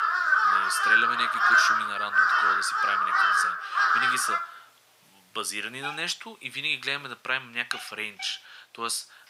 Не стреляме някакви куршуми на рандом, такова да си правим някакви дизайни. Винаги са базирани на нещо и винаги гледаме да правим някакъв рейндж. Тоест,